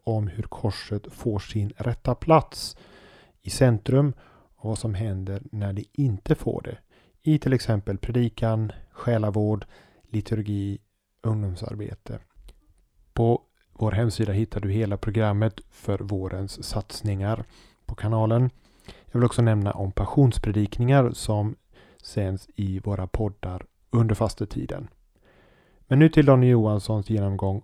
om hur korset får sin rätta plats i centrum och vad som händer när det inte får det. I till exempel predikan, själavård, liturgi, på vår hemsida hittar du hela programmet för vårens satsningar på kanalen. Jag vill också nämna om passionspredikningar som sänds i våra poddar under fastetiden. Men nu till Donny Johanssons genomgång